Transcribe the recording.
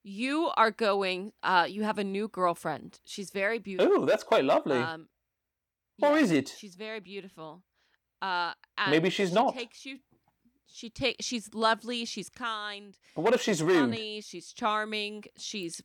You are going uh, you have a new girlfriend. she's very beautiful. Oh, that's quite lovely. Um, or yeah, is it? She's very beautiful. Uh, maybe she's she not she takes you she takes she's lovely she's kind but what if she's really funny rude? she's charming she's